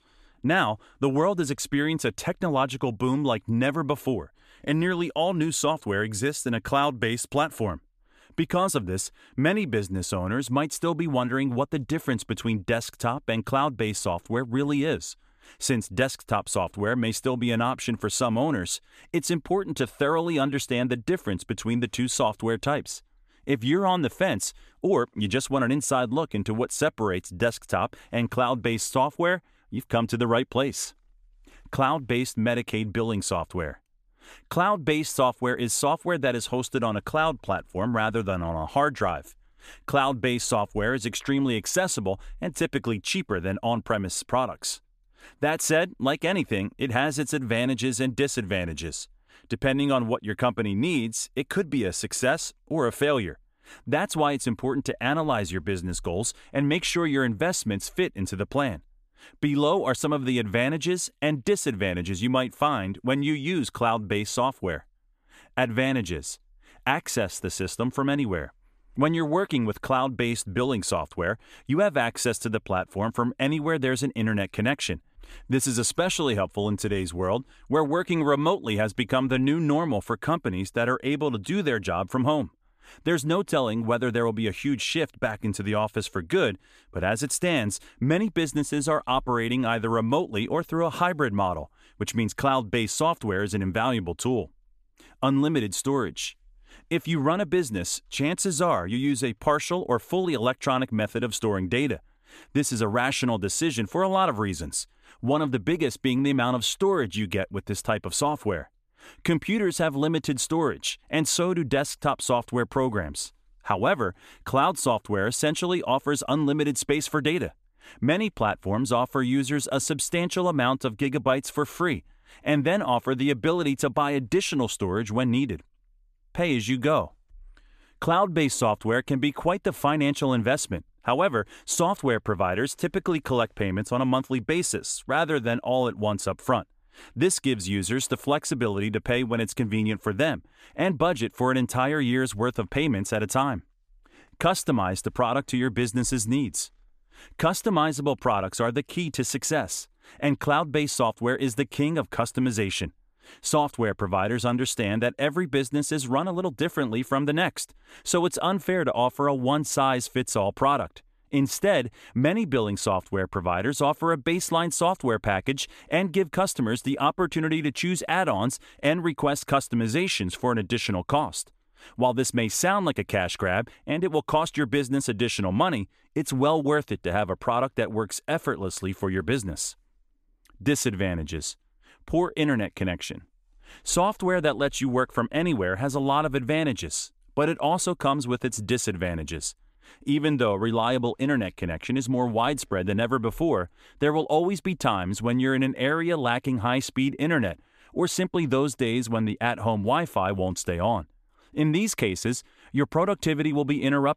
Now, the world has experienced a technological boom like never before, and nearly all new software exists in a cloud-based platform. Because of this, many business owners might still be wondering what the difference between desktop and cloud based software really is. Since desktop software may still be an option for some owners, it's important to thoroughly understand the difference between the two software types. If you're on the fence, or you just want an inside look into what separates desktop and cloud based software, you've come to the right place. Cloud based Medicaid billing software. Cloud based software is software that is hosted on a cloud platform rather than on a hard drive. Cloud based software is extremely accessible and typically cheaper than on premise products. That said, like anything, it has its advantages and disadvantages. Depending on what your company needs, it could be a success or a failure. That's why it's important to analyze your business goals and make sure your investments fit into the plan. Below are some of the advantages and disadvantages you might find when you use cloud based software. Advantages Access the system from anywhere. When you're working with cloud based billing software, you have access to the platform from anywhere there's an internet connection. This is especially helpful in today's world where working remotely has become the new normal for companies that are able to do their job from home. There's no telling whether there will be a huge shift back into the office for good, but as it stands, many businesses are operating either remotely or through a hybrid model, which means cloud based software is an invaluable tool. Unlimited storage. If you run a business, chances are you use a partial or fully electronic method of storing data. This is a rational decision for a lot of reasons, one of the biggest being the amount of storage you get with this type of software. Computers have limited storage, and so do desktop software programs. However, cloud software essentially offers unlimited space for data. Many platforms offer users a substantial amount of gigabytes for free, and then offer the ability to buy additional storage when needed. Pay as you go. Cloud based software can be quite the financial investment. However, software providers typically collect payments on a monthly basis rather than all at once up front. This gives users the flexibility to pay when it's convenient for them and budget for an entire year's worth of payments at a time. Customize the product to your business's needs. Customizable products are the key to success, and cloud based software is the king of customization. Software providers understand that every business is run a little differently from the next, so it's unfair to offer a one size fits all product. Instead, many billing software providers offer a baseline software package and give customers the opportunity to choose add ons and request customizations for an additional cost. While this may sound like a cash grab and it will cost your business additional money, it's well worth it to have a product that works effortlessly for your business. Disadvantages Poor Internet Connection Software that lets you work from anywhere has a lot of advantages, but it also comes with its disadvantages. Even though reliable internet connection is more widespread than ever before, there will always be times when you're in an area lacking high speed internet, or simply those days when the at home Wi Fi won't stay on. In these cases, your productivity will be